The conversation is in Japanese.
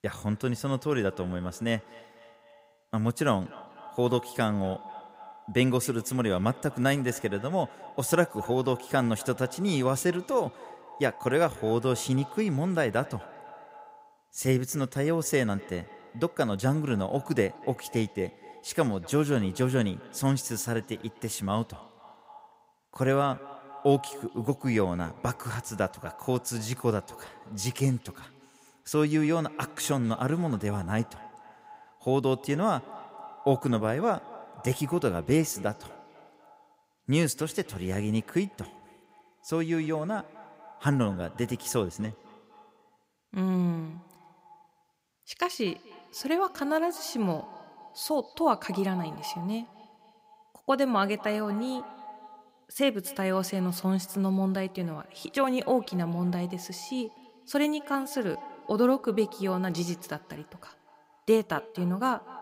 や本当にその通りだと思いますね、まあ、もちろん報道機関を弁護するつもりは全くないんですけれどもおそらく報道機関の人たちに言わせるといやこれが報道しにくい問題だと生物の多様性なんてどっかのジャングルの奥で起きていてしかも徐々に徐々に損失されていってしまうとこれは大きく動くような爆発だとか交通事故だとか事件とかそういうようなアクションのあるものではないと報道っていうのは多くの場合は出来事がベースだとニュースとして取り上げにくいとそういうような反論が出てきそうですねうんしかしそそれはは必ずしもそうとは限らないんですよねここでも挙げたように生物多様性の損失の問題というのは非常に大きな問題ですしそれに関する驚くべきような事実だったりとかデータというのが